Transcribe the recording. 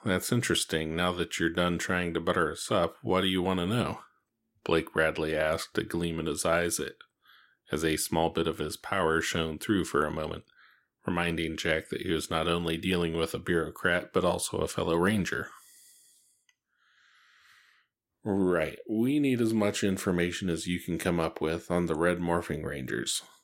That's interesting. Now that you're done trying to butter us up, what do you want to know? Blake Bradley asked, a gleam in his eyes it, as a small bit of his power shone through for a moment, reminding Jack that he was not only dealing with a bureaucrat, but also a fellow ranger. Right. We need as much information as you can come up with on the red morphing rangers.